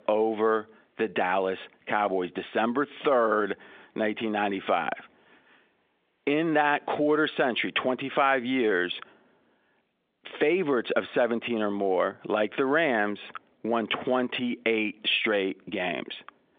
over the Dallas Cowboys, December 3rd, 1995. In that quarter century, 25 years, favorites of 17 or more, like the Rams, won 28 straight games